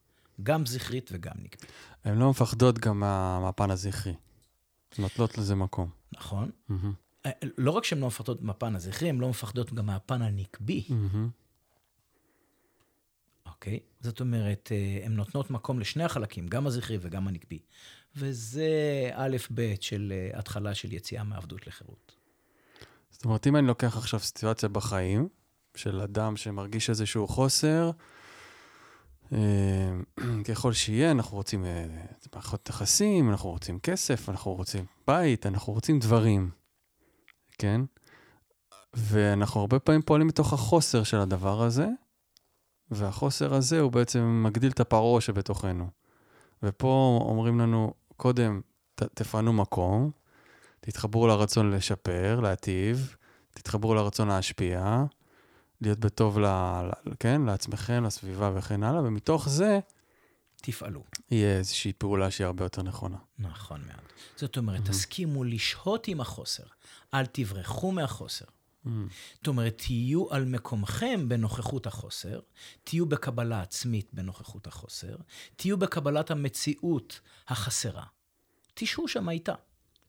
גם זכרית וגם נקבי. הן לא מפחדות גם מהפן הזכרי. נותנות לזה מקום. נכון. Mm-hmm. לא רק שהן לא מפחדות מהפן הזכרי, הן לא מפחדות גם מהפן הנקבי. אוקיי? Mm-hmm. Okay. זאת אומרת, הן נותנות מקום לשני החלקים, גם הזכרי וגם הנקבי. וזה א', ב', של התחלה של יציאה מעבדות לחירות. זאת אומרת, אם אני לוקח עכשיו סיטואציה בחיים, של אדם שמרגיש איזשהו חוסר, ככל שיהיה, אנחנו רוצים מערכות נכסים, אנחנו רוצים כסף, אנחנו רוצים בית, אנחנו רוצים דברים, כן? ואנחנו הרבה פעמים פועלים בתוך החוסר של הדבר הזה, והחוסר הזה הוא בעצם מגדיל את הפרעה שבתוכנו. ופה אומרים לנו, קודם, תפנו מקום. תתחברו לרצון לשפר, להטיב, תתחברו לרצון להשפיע, להיות בטוב ל, ל, כן, לעצמכם, לסביבה וכן הלאה, ומתוך זה... תפעלו. יהיה איזושהי פעולה שהיא הרבה יותר נכונה. נכון מאוד. זאת אומרת, תסכימו mm-hmm. לשהות עם החוסר, אל תברחו מהחוסר. Mm-hmm. זאת אומרת, תהיו על מקומכם בנוכחות החוסר, תהיו בקבלה עצמית בנוכחות החוסר, תהיו בקבלת המציאות החסרה. תישהו שם איתה.